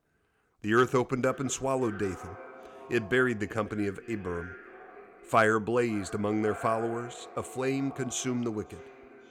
the earth opened up and swallowed dathan it buried the company of abiram fire blazed among their followers a flame consumed the wicked